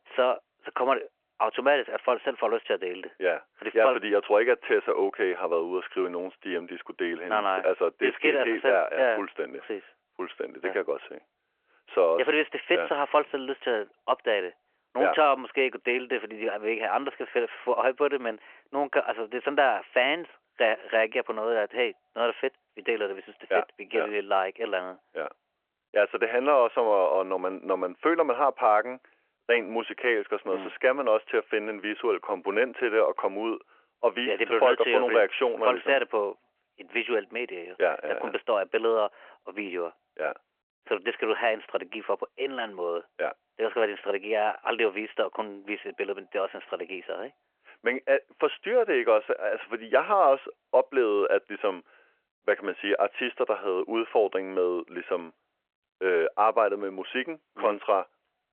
Ja, ja, ja. Så, så kommer det automatisk, at folk selv får lyst til at dele det. Ja, fordi, ja, folk... fordi jeg tror ikke, at Tessa Okay har været ude og skrive at nogens DM, de skulle dele hende nej, nej, Altså, det de skal helt ja, ja, Fuldstændig. fuldstændigt. Ja. Fuldstændigt, det ja. kan jeg godt se. Så også... Ja, fordi hvis det er fedt, så har folk selv ja. lyst til at opdage det. Nogle ja. tager måske ikke at dele det, fordi de vil ikke have, andre skal få øje på det, men nogen kan, altså det er sådan, der fans reagerer på noget, at hey, noget er der fedt. Vi deler det, vi synes, det er fedt, ja, vi giver ja. det lidt like, et eller andet. Ja. ja, så det handler også om, at når man, når man føler, man har pakken, rent musikalsk og sådan noget, mm. så skal man også til at finde en visuel komponent til det, og komme ud og vise ja, det, det til folk, og få nogle reaktioner. Folk ser det på et visuelt medie, jo, ja, ja, ja. der kun består af billeder og videoer. Ja. Så det skal du have en strategi for på en eller anden måde. Ja. Det kan også være, at din strategi er aldrig at vise det, og kun at vise et billede, men det er også en strategi så, ikke? Men øh, forstyrrer det ikke også? Altså, fordi jeg har også oplevet, at ligesom hvad kan man sige, artister, der havde udfordring med ligesom øh, arbejde arbejdet med musikken, kontra